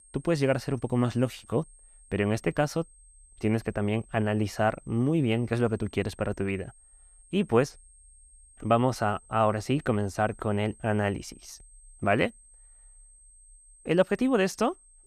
Tú puedes llegar a ser un poco más lógico, pero en este caso tienes que también analizar muy bien qué es lo que tú quieres para tu vida. Y pues, vamos a ahora sí comenzar con el análisis, ¿vale? El objetivo de esto